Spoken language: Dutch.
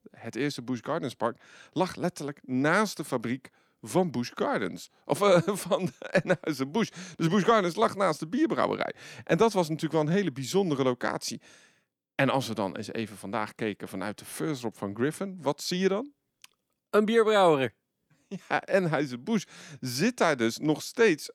Het eerste Busch Gardens Park lag letterlijk naast de fabriek van Busch Gardens. Of uh, van Enhuizen Busch. Dus Busch Gardens lag naast de bierbrouwerij. En dat was natuurlijk wel een hele bijzondere locatie. En als we dan eens even vandaag keken vanuit de Furzlop van Griffin, wat zie je dan? Een bierbrouwer. Ja, Enhuizen Busch zit daar dus nog steeds,